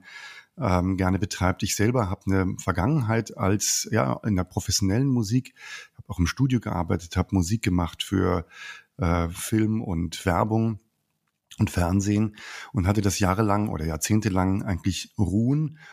ähm, gerne betreibt. Ich selber habe eine Vergangenheit als ja in der professionellen Musik, habe auch im Studio gearbeitet, habe Musik gemacht für äh, Film und Werbung und Fernsehen und hatte das jahrelang oder jahrzehntelang eigentlich ruhen